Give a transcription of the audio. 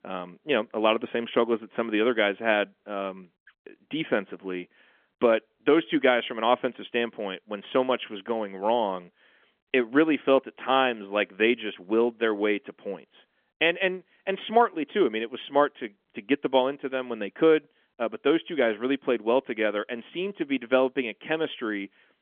you know a lot of the same struggles that some of the other guys had um, defensively. But those two guys, from an offensive standpoint, when so much was going wrong, it really felt at times like they just willed their way to points, and and and smartly too. I mean, it was smart to to get the ball into them when they could. Uh, but those two guys really played well together and seemed to be developing a chemistry